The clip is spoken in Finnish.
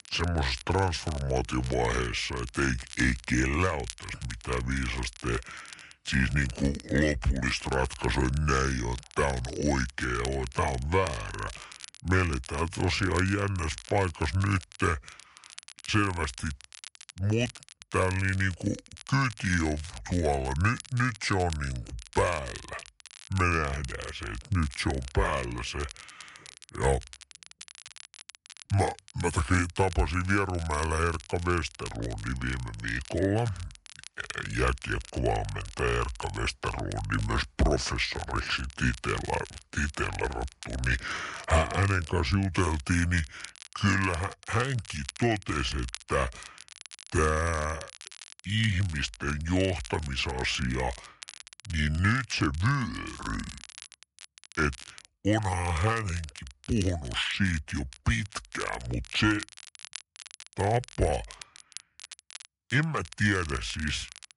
semmoisessa transformaatiovaiheessa, että ei, ei kellä ole mitään viisasta. Siis niin kuin lopullista ratkaisun että näin ei tämä on oikea ja tämä on väärä me eletään tosiaan jännässä paikas nyt selvästi, mutta täällä niin, niin tuolla, nyt, nyt, se on niin päällä. Me nähdään se, että nyt se on päällä se. Ja mä, mä tapasin Vierumäällä Erkka Westerlundin viime viikolla, jääkiekkovalmentaja Erkka Westerlundin myös professoriksi Titellä niin hänen kanssaan juteltiin, niin kyllä hänkin totesi, että tämä ihmisten johtamisasia, niin nyt se vyöryy. Että onhan hänenkin puhunut siitä jo pitkään, mutta se tapa, en mä tiedä siis,